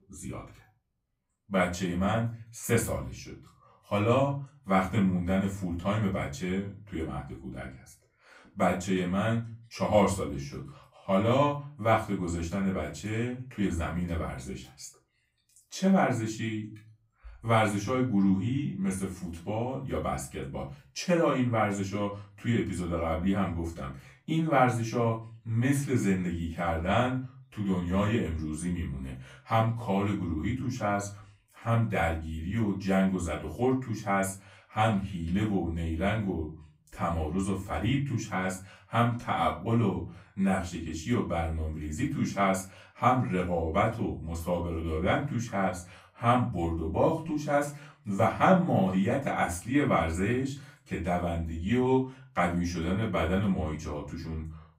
زیاد کرد بچه من سه ساله شد حالا وقت موندن فول تایم بچه توی مهد کودک هست بچه من چهار ساله شد حالا وقت گذاشتن بچه توی زمین ورزش هست چه ورزشی؟ ورزش های گروهی مثل فوتبال یا بسکتبال چرا این ورزش ها توی اپیزود قبلی هم گفتم این ورزش ها مثل زندگی کردن تو دنیای امروزی میمونه هم کار گروهی توش هست هم درگیری و جنگ و زد و خورد توش هست هم هیله و نیرنگ و تماروز و فریب توش هست هم تعقل و نقشه کشی و برنامه توش هست هم رقابت و مسابقه دادن توش هست هم برد و باخت توش هست و هم ماهیت اصلی ورزش که دوندگی و قوی شدن بدن و ماهیچه ها توشون